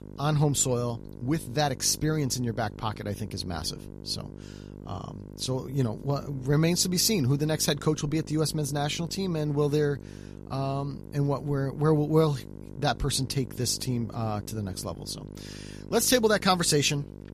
on home soil with that experience in your back pocket I think is massive so um, so you know what remains to be seen who the next head coach will be at the US men's national team and will there um, and what where where will that person take this team uh, to the next level so let's table that conversation